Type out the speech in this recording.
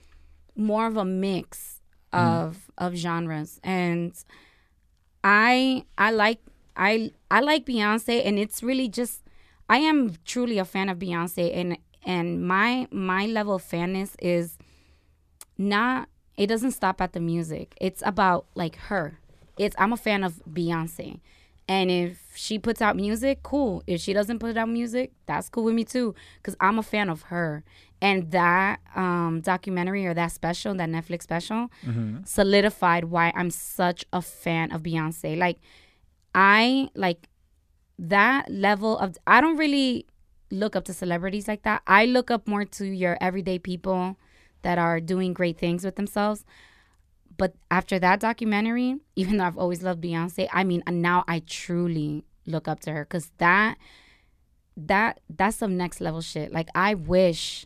more of a mix of mm. of, of genres, and I, I like I, I like Beyonce, and it's really just I am truly a fan of Beyonce, and and my my level of fanness is not. It doesn't stop at the music. It's about like her. It's I'm a fan of Beyonce, and if she puts out music, cool. If she doesn't put out music, that's cool with me too, because I'm a fan of her. And that um, documentary or that special, that Netflix special, mm-hmm. solidified why I'm such a fan of Beyonce. Like I like that level of I don't really look up to celebrities like that. I look up more to your everyday people that are doing great things with themselves but after that documentary even though i've always loved beyonce i mean and now i truly look up to her because that that that's some next level shit like i wish